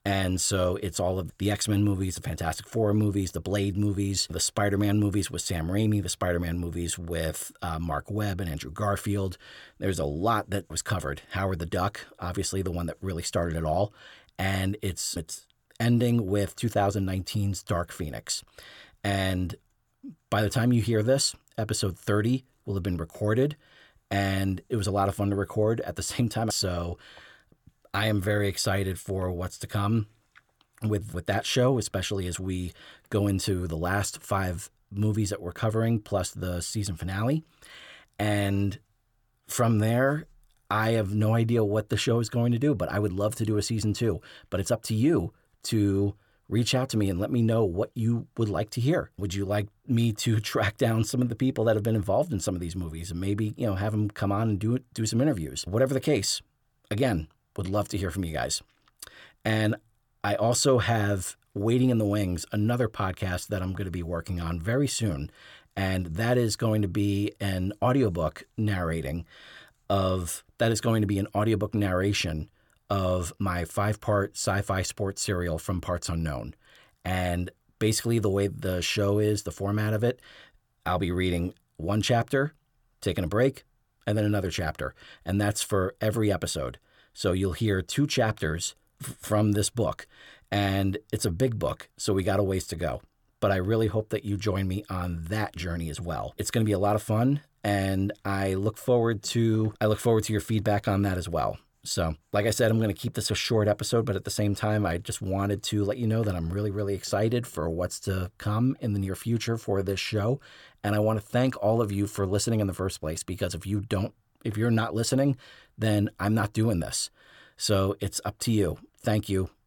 and so it's all of the X Men movies, the Fantastic Four movies, the Blade movies, the Spider Man movies with Sam Raimi, the Spider Man movies with uh, Mark Webb and Andrew Garfield. There's a lot that was covered. Howard the Duck, obviously the one that really started it all, and it's it's ending with 2019's Dark Phoenix. And by the time you hear this, episode 30 will have been recorded and it was a lot of fun to record at the same time. So I am very excited for what's to come with with that show, especially as we go into the last 5 movies that we're covering plus the season finale. And from there, I have no idea what the show is going to do, but I would love to do a season 2, but it's up to you to reach out to me and let me know what you would like to hear. Would you like me to track down some of the people that have been involved in some of these movies and maybe, you know, have them come on and do do some interviews? Whatever the case. Again, would love to hear from you guys. And I also have Waiting in the Wings, another podcast that I'm going to be working on very soon, and that is going to be an audiobook narrating of that is going to be an audiobook narration of my five part sci fi sports serial from Parts Unknown. And basically the way the show is, the format of it, I'll be reading one chapter, taking a break, and then another chapter. And that's for every episode. So you'll hear two chapters f- from this book. And it's a big book, so we got a ways to go. But I really hope that you join me on that journey as well. It's gonna be a lot of fun and I look forward to I look forward to your feedback on that as well. So, like I said, I'm going to keep this a short episode, but at the same time, I just wanted to let you know that I'm really really excited for what's to come in the near future for this show, and I want to thank all of you for listening in the first place because if you don't if you're not listening, then I'm not doing this. So, it's up to you. Thank you.